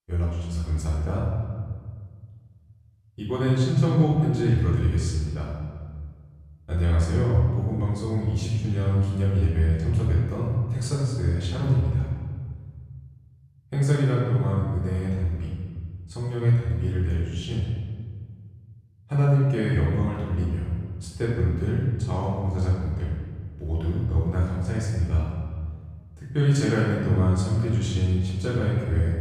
연락 주셔서 감사합니다. 이번엔 신청곡 편지 읽어드리겠습니다. 안녕하세요. 보금방송 20주년 기념예배에 참석했던 텍사스의 샤론입니다. 행사기간 동안 은혜의 단비, 성령의 단비를 내려주신 하나님께 영광을 돌리며 스태프분들, 자원봉사자분들 모두 너무나 감사했습니다. 특별히 제가 있는 동안 섬겨주신 십자가의 교회